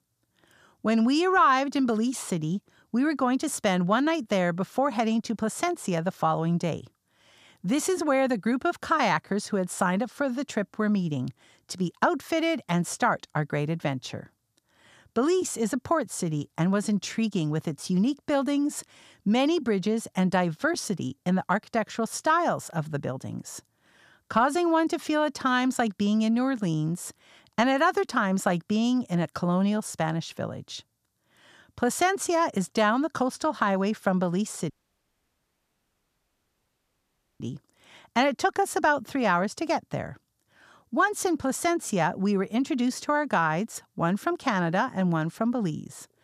When we arrived in Belize City, we were going to spend one night there before heading to Placencia the following day. This is where the group of kayakers who had signed up for the trip were meeting to be outfitted and start our great adventure. Belize is a port city and was intriguing with its unique buildings, many bridges and diversity in the architectural styles of the buildings, causing one to feel at times like being in New Orleans and at other times like being in a colonial Spanish village. Placencia is down the coastal highway from Belize City and it took us about three hours to get there. Once in Placentia we were introduced to our guides, one from Canada and one from Belize,